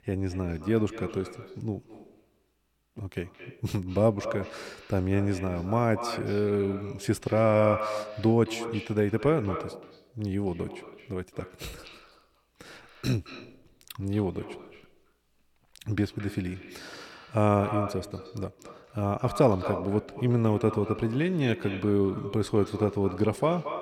я не знаю, дедушка, то есть, ну, Окей, OK. бабушка, там, я не знаю, мать, э, сестра, дочь и т.д. и т.п., ну, то есть, не его дочь, давайте так, не его дочь, без педофилии, а, инцеста, да, а, а в целом, как бы, вот именно вот это вот определение, как бы, происходит вот эта вот графа,